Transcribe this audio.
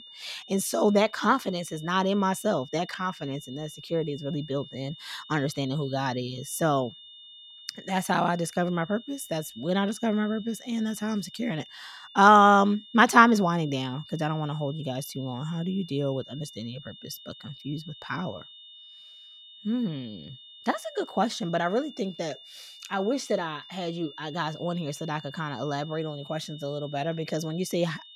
And so that confidence is not in myself. That confidence and that security is really built in understanding who God is. So that's how I discover my purpose. That's when I discover my purpose and that's how I'm securing it. Um, my time is winding down because I don't want to hold you guys too long. How do you deal with understanding your purpose but confused with power? Hmm, that's a good question. But I really think that I wish that I had you guys on here so that I could kind of elaborate on your questions a little better. Because when you say